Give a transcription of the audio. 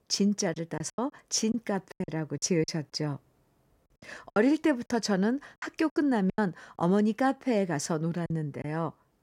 진자를 따서 진카페라고 지으셨죠. 어릴 때부터 저는 학교 끝나면 어머니 카페에 가서 놀았는데요.